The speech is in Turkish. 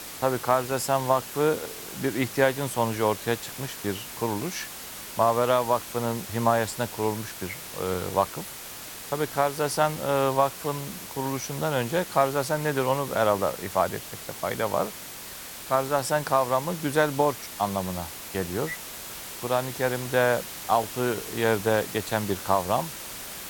Tabii Karzasen Vakfı bir ihtiyacın sonucu ortaya çıkmış bir kuruluş. Mavera Vakfı'nın himayesine kurulmuş bir vakıf. Tabii karzasan vakfın kuruluşundan önce karzasan nedir onu herhalde ifade etmekte fayda var. Karzasen kavramı güzel borç anlamına geliyor. Kur'an-ı Kerim'de altı yerde geçen bir kavram